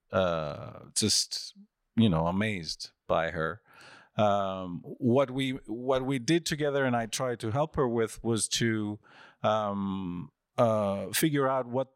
uh just you know amazed by her um, what we what we did together, and I tried to help her with, was to um, uh, figure out what